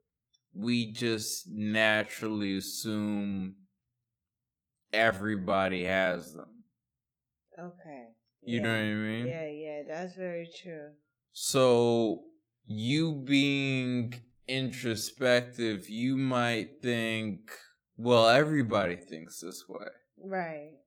we just naturally assume everybody has them. Okay. Yeah. You know what I mean? Yeah, yeah, that's very true. So, you being introspective, you might think, well, everybody thinks this way. Right.